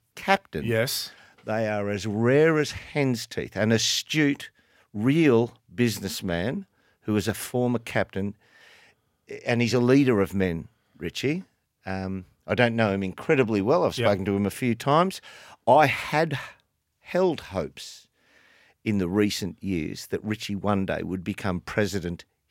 captain. Yes. They are as rare as hen's teeth. An astute, real businessman who was a former captain. And he's a leader of men, Richie. Um, I don't know him incredibly well. I've spoken yep. to him a few times. I had held hopes in the recent years that Richie one day would become president